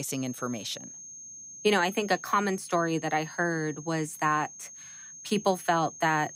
information. You know, I think a common story that I heard was that people felt that